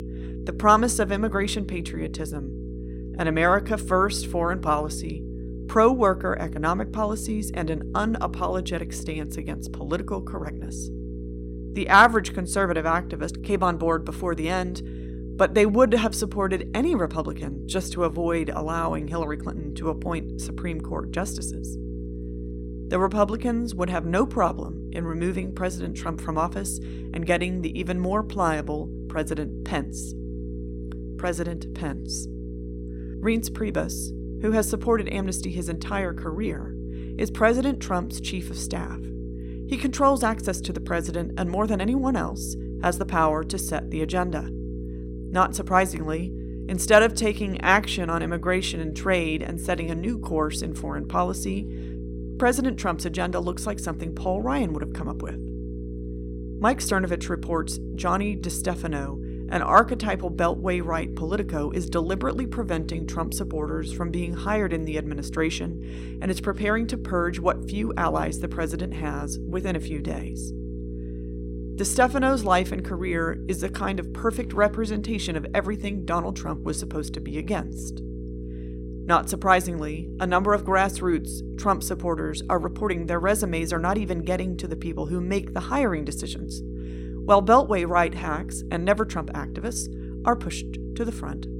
The promise of immigration patriotism, an America first foreign policy, pro worker economic policies, and an unapologetic stance against political correctness. The average conservative activist came on board before the end, but they would have supported any Republican just to avoid allowing Hillary Clinton to appoint Supreme Court justices. The Republicans would have no problem in removing President Trump from office and getting the even more pliable President Pence. President Pence Reince Priebus, who has supported Amnesty his entire career, is President Trump's chief of staff. He controls access to the president and, more than anyone else, has the power to set the agenda. Not surprisingly, instead of taking action on immigration and trade and setting a new course in foreign policy, President Trump's agenda looks like something Paul Ryan would have come up with. Mike Cernovich reports, Johnny DeStefano, an archetypal Beltway-right politico, is deliberately preventing Trump supporters from being hired in the administration and is preparing to purge what few allies the president has within a few days. DeStefano's life and career is a kind of perfect representation of everything Donald Trump was supposed to be against. Not surprisingly, a number of grassroots Trump supporters are reporting their resumes are not even getting to the people who make the hiring decisions, while Beltway Right hacks and Never Trump activists are pushed to the front